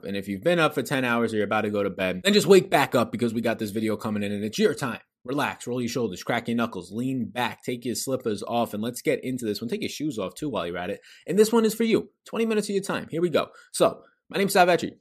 And if you've been up for 10 hours or you're about to go to bed, then just wake back up because we got this video coming in and it's your time. Relax, roll your shoulders, crack your knuckles, lean back, take your slippers off, and let's get into this one. Take your shoes off too while you're at it. And this one is for you 20 minutes of your time. Here we go. So, my name is Savatri,